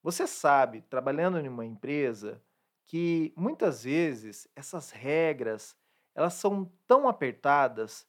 Você sabe, trabalhando em uma empresa, que muitas vezes essas regras elas são tão apertadas